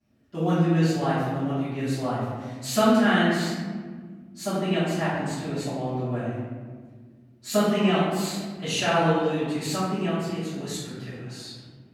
The one who is life and the one who gives life. Sometimes Something else happens to us along the way. Something else, as Shiloh alluded to, something else gets whispered to us.